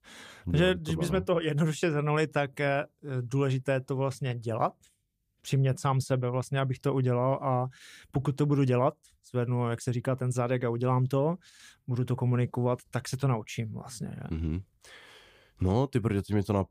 Takže když bychom to jednoduše zhrnuli, tak je důležité to vlastně dělat, přimět sám sebe vlastně, abych to udělal, a pokud to budu dělat, zvednu, jak se říká, ten zádek a udělám to, budu to komunikovat, tak se to naučím vlastně, mm-hmm. No, ty brdy, mi to mě